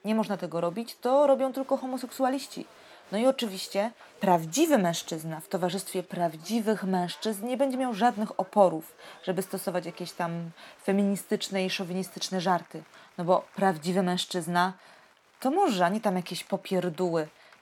Nie można tego robić, to robią tylko homoseksualiści. No i oczywiście prawdziwy mężczyzna w towarzystwie prawdziwych mężczyzn nie będzie miał żadnych oporów, żeby stosować jakieś tam feministyczne i szowinistyczne żarty. No bo prawdziwy mężczyzna to może, a nie tam jakieś popierduły.